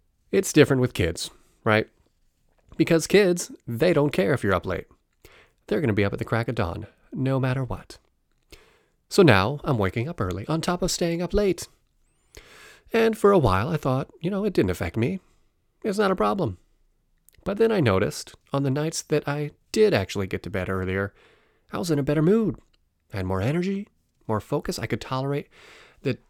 It's different with kids, right? Because kids, they don't care if you're up late. They're going to be up at the crack of dawn, no matter what. So now I'm waking up early on top of staying up late. And for a while I thought, you know, it didn't affect me. It's not a problem. But then I noticed on the nights that I did actually get to bed earlier, I was in a better mood. I had more energy, more focus. I could tolerate the